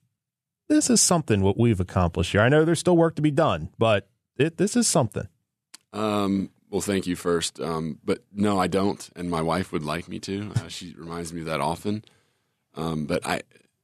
this is something what we've accomplished here. I know there's still work to be done, but it, this is something. Um, well, thank you first. Um, but no, I don't. And my wife would like me to. Uh, she reminds me of that often. Um, but I